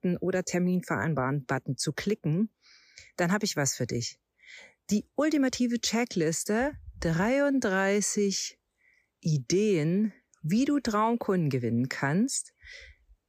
oder Terminvereinbaren-Button zu klicken. Dann habe ich was für dich: Die ultimative Checkliste, 33 Ideen, wie du Traumkunden gewinnen kannst,